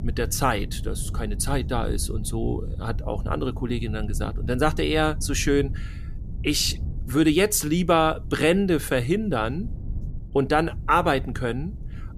mit der Zeit, dass keine Zeit da ist und so. Hat auch eine andere Kollegin dann gesagt. Und dann sagte er so schön: Ich würde jetzt lieber Brände verhindern und dann arbeiten können